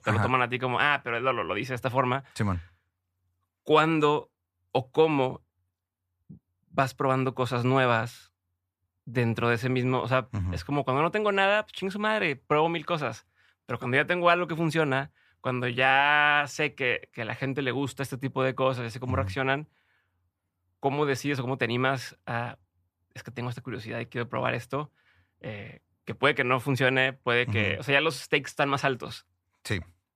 te Ajá. lo toman a ti como, ah, pero él lo, lo, lo dice de esta forma. Simón. Sí, ¿Cuándo o cómo vas probando cosas nuevas dentro de ese mismo? O sea, uh-huh. es como cuando no tengo nada, pues, chingo su madre, pruebo mil cosas. Pero cuando ya tengo algo que funciona, cuando ya sé que, que a la gente le gusta este tipo de cosas y sé cómo uh-huh. reaccionan cómo decides o cómo te animas a es que tengo esta curiosidad y quiero probar esto. Eh, que puede que no funcione, puede que uh-huh. o sea, ya los stakes están más altos. Sí.